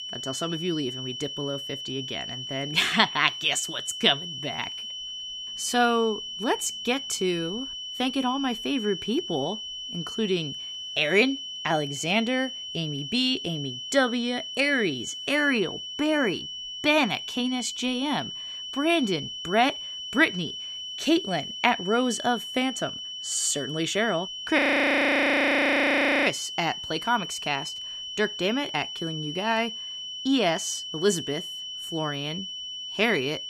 until some of you leave and we dip below 50 again and then guess what's coming back so let's get to thank it all my favorite people including aaron alexander amy b amy w aries ariel barry ben at KNSJM, brandon brett brittany caitlin at rose of phantom certainly cheryl chris at play comics cast dirk dammit at killing you guy e.s elizabeth Florian, Harriet,